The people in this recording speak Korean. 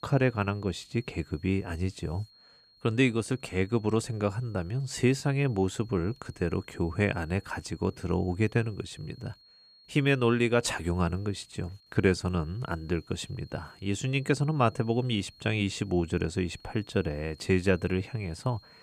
관한 것이지 계급이 아니지요 그런데 이것을 계급으로 생각한다면 세상의 모습을 그대로 교회 안에 가지고 들어오게 되는 것입니다. 힘의 논리가 작용하는 것이죠. 그래서는 안될 것입니다. 예수님께서는 마태복음 20장 25절에서 28절에 제자들을 향해서